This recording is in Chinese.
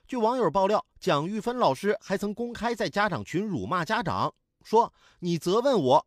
据网友爆料，蒋玉芬老师还曾公开在家长群辱骂家长，说：“你责问我